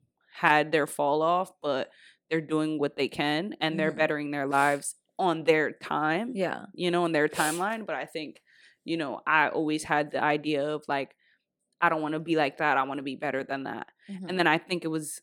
had their fall off, but they're doing what they can and they're mm-hmm. bettering their lives on their time. Yeah. You know, on their timeline, but I think, you know, I always had the idea of like I don't want to be like that. I want to be better than that. Mm-hmm. And then I think it was